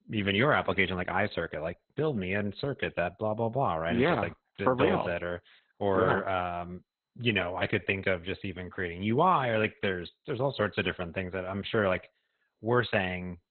even your application like i circuit like build me and circuit that blah blah blah right it's yeah, just like b- for builds real. it or. Or, yeah. um, you know, I could think of just even creating UI or like, there's, there's all sorts of different things that I'm sure, like we're saying